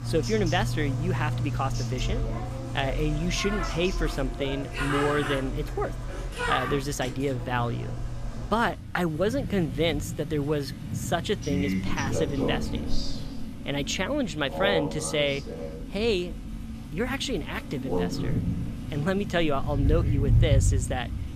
So if you're an investor, you have to be cost efficient uh, and you shouldn't pay for something more than it's worth. Uh, there's this idea of value. But I wasn't convinced that there was such a thing as passive investing. And I challenged my friend to say, hey, you're actually an active investor and let me tell you i'll note you with this is that